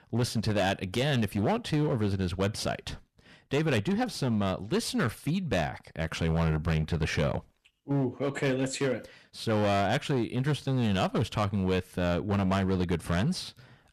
listen to that again if you want to or visit his website David, I do have some uh, listener feedback. Actually, I wanted to bring to the show. Ooh, okay, let's hear it. So, uh, actually, interestingly enough, I was talking with uh, one of my really good friends,